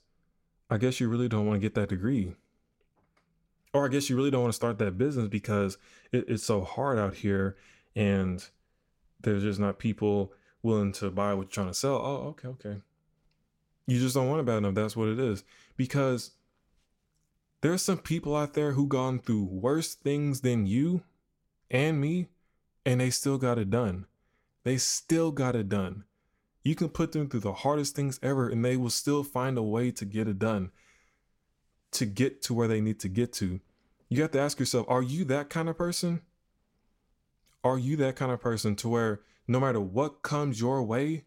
I guess you really don't want to get that degree. Or I guess you really don't want to start that business because it, it's so hard out here and there's just not people willing to buy what you're trying to sell. Oh, okay, okay. You just don't want it bad enough, that's what it is. Because there's some people out there who gone through worse things than you and me, and they still got it done. They still got it done. You can put them through the hardest things ever, and they will still find a way to get it done. To get to where they need to get to. You have to ask yourself are you that kind of person? Are you that kind of person to where no matter what comes your way?